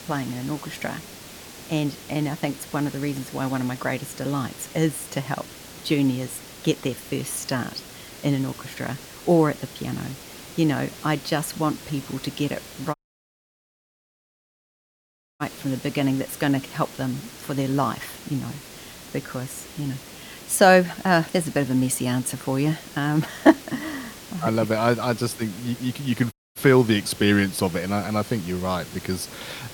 playing in an orchestra and and i think it's one of the reasons why one of my greatest delights is to help juniors get their first start in an orchestra or at the piano you know i just want people to get it right from the beginning that's going to help them for their life you know because you know so uh, there's a bit of a messy answer for you um, i love it i, I just think you, you, can, you can feel the experience of it and i and i think you're right because